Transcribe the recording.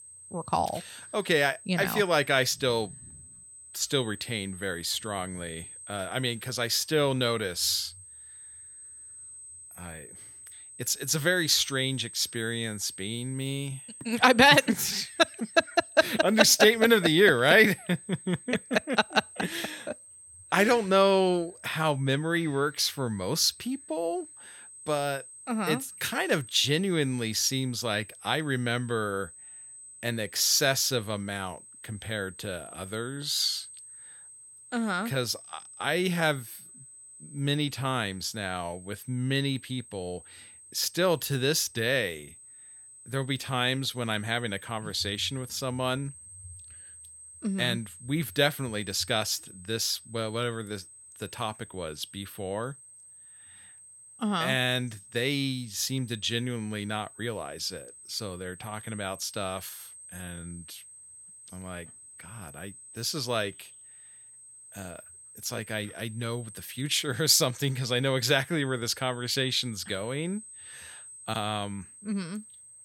recall okay I, you know? I feel like I still still retain very strongly uh, I mean because I still notice I it's it's a very strange experience being me I bet. Understatement of the year, right? I don't know how memory works for most people, but uh-huh. it kind of genuinely seems like I remember an excessive amount compared to others. Because uh-huh. I have many times now with many people, still to this day. There'll be times when I'm having a conversation with someone. Mm-hmm. And we've definitely discussed this well, whatever this, the topic was before. Uh-huh. And they seem to genuinely not realize it. So they're talking about stuff. And I'm like, God, I this is like uh it's like I, I know what the future or something because I know exactly where this conversation's going. Um mm-hmm.